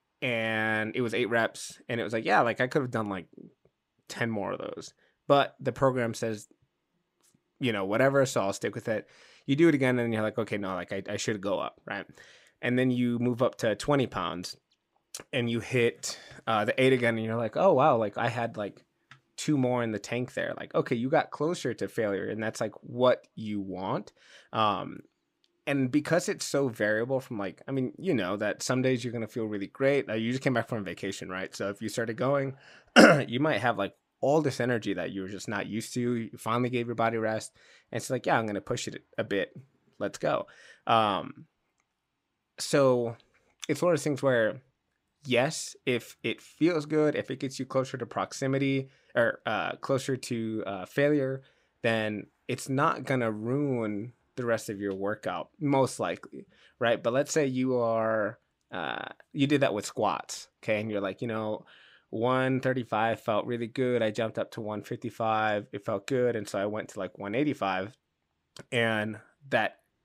and it was eight reps, and it was like, yeah, like I could have done like 10 more of those, but the program says, you know, whatever, so I'll stick with it. You do it again, and then you're like, okay, no, like I, I should go up, right? And then you move up to 20 pounds, and you hit uh, the eight again, and you're like, oh wow, like I had like Two more in the tank there. Like, okay, you got closer to failure, and that's like what you want. Um, and because it's so variable from like, I mean, you know, that some days you're gonna feel really great. Uh, you just came back from vacation, right? So if you started going, you might have like all this energy that you were just not used to. You finally gave your body rest. And it's like, yeah, I'm gonna push it a bit. Let's go. Um, so it's one of those things where, yes, if it feels good, if it gets you closer to proximity, or uh, closer to uh, failure, then it's not gonna ruin the rest of your workout, most likely, right? But let's say you are, uh, you did that with squats, okay? And you're like, you know, one thirty five felt really good. I jumped up to one fifty five, it felt good, and so I went to like one eighty five, and that